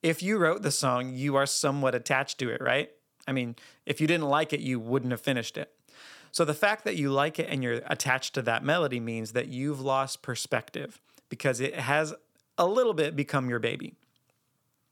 if you wrote the song, you are somewhat attached to it, right? I mean, if you didn't like it, you wouldn't have finished it. So the fact that you like it and you're attached to that melody means that you've lost perspective because it has a little bit become your baby.